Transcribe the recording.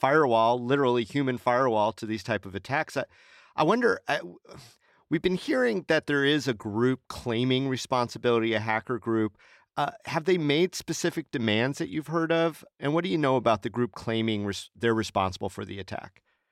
literally human firewall to these type of attacks i, I wonder I, We've been hearing that there is a group claiming responsibility, a hacker group. Uh, have they made specific demands that you've heard of? And what do you know about the group claiming res- they're responsible for the attack?